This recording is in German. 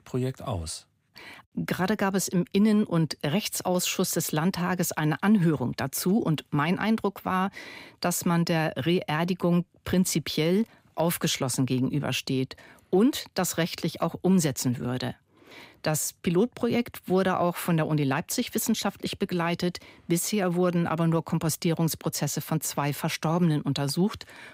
aus. Gerade gab es im Innen- und Rechtsausschuss des Landtages eine Anhörung dazu. Und mein Eindruck war, dass man der Reerdigung prinzipiell aufgeschlossen gegenübersteht und das rechtlich auch umsetzen würde. Das Pilotprojekt wurde auch von der Uni Leipzig wissenschaftlich begleitet, bisher wurden aber nur Kompostierungsprozesse von zwei Verstorbenen untersucht